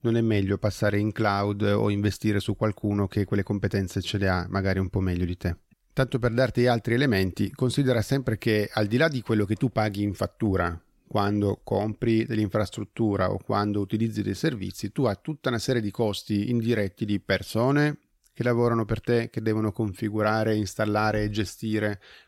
non è meglio passare in cloud o investire su qualcuno che quelle competenze ce le ha magari un po' meglio di te. Tanto per darti altri elementi, considera sempre che al di là di quello che tu paghi in fattura quando compri dell'infrastruttura o quando utilizzi dei servizi, tu hai tutta una serie di costi indiretti di persone che lavorano per te, che devono configurare, installare e gestire